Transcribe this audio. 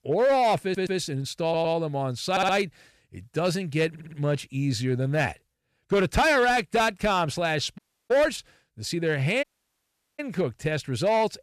or office and install them on site. It doesn't get much easier than that. Go to TireRack.com slash sports to see their hand-cooked test results